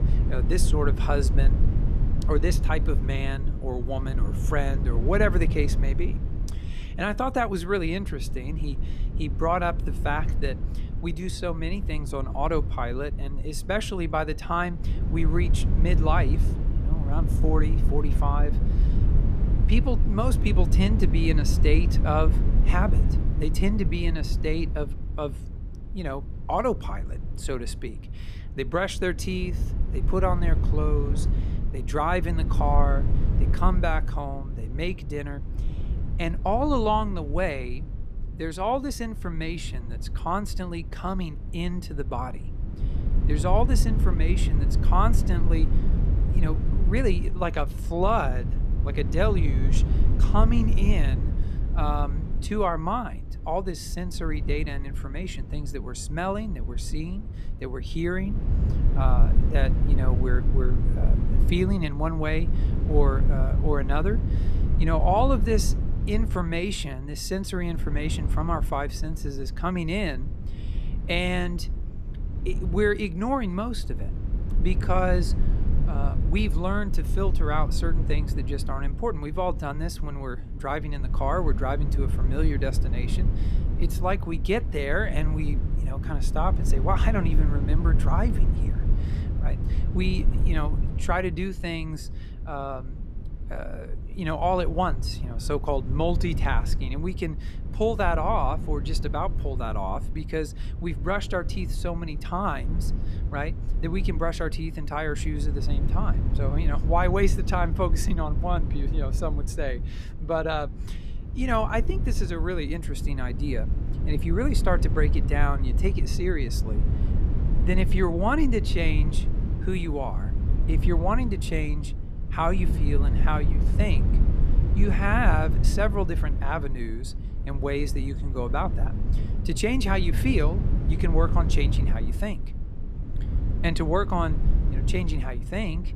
uh, this sort of husband, or this type of man or woman or friend, or whatever the case may be. And I thought that was really interesting. He he brought up the fact that we do so many things on autopilot and especially by the time we reach midlife, you know, around 40, 45, people most people tend to be in a state of habit. They tend to be in a state of of, you know, autopilot, so to speak. They brush their teeth, they put on their clothes, they drive in the car, they come back home, they make dinner. And all along the way, there's all this information that's constantly coming into the body. There's all this information that's constantly, you know, really like a flood, like a deluge, coming in um, to our mind. All this sensory data and information—things that we're smelling, that we're seeing, that we're hearing, uh, that you know we're we're uh, feeling—in one way or uh, or another, you know, all of this. Information, this sensory information from our five senses is coming in, and it, we're ignoring most of it because uh, we've learned to filter out certain things that just aren't important. We've all done this when we're driving in the car, we're driving to a familiar destination. It's like we get there and we, you know, kind of stop and say, Well, I don't even remember driving here, right? We, you know, try to do things. Um, uh, you know, all at once. You know, so-called multitasking, and we can pull that off, or just about pull that off, because we've brushed our teeth so many times, right? That we can brush our teeth and tie our shoes at the same time. So, you know, why waste the time focusing on one? You know, some would say. But uh, you know, I think this is a really interesting idea. And if you really start to break it down, you take it seriously. Then, if you're wanting to change who you are, if you're wanting to change. How you feel and how you think, you have several different avenues and ways that you can go about that. To change how you feel, you can work on changing how you think, and to work on you know changing how you think,